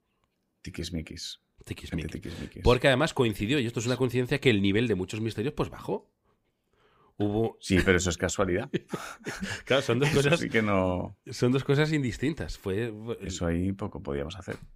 Tiquismiquis. Tiquismiquis. Tiquismiquis. Porque además coincidió, y esto es una coincidencia, que el nivel de muchos misterios pues, bajó. Hubo... Sí, pero eso es casualidad. claro, son dos eso cosas. Sí que no... Son dos cosas indistintas. Fue... Eso ahí poco podíamos hacer.